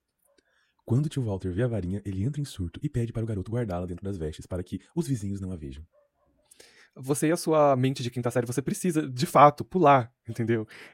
Quando o tio Walter vê a varinha, ele entra em surto e pede para o garoto guardá-la dentro das vestes para que os vizinhos não a vejam. Você e a sua mente de quinta série. Você precisa, de fato, pular, entendeu?